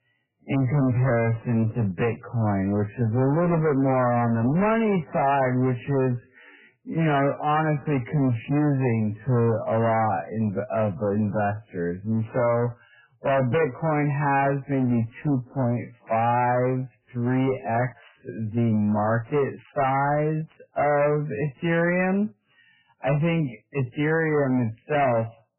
in comparison to bitcoin which is a little bit more on the money side which is you know honestly confusing to a lot of investors and so while bitcoin has maybe 2.53x the market size of ethereum i think ethereum itself